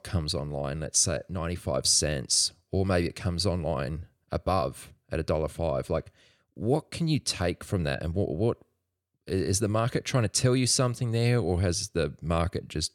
comes online let's say at 95 cents or maybe it comes online above at $1.5 like what can you take from that and what, what is the market trying to tell you something there or has the market just